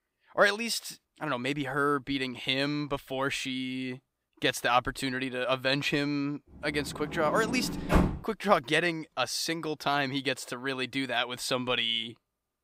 or at least i don't know maybe her beating him before she gets the opportunity to avenge him against quickdraw or at least quick draw getting a single time he gets to really do that with somebody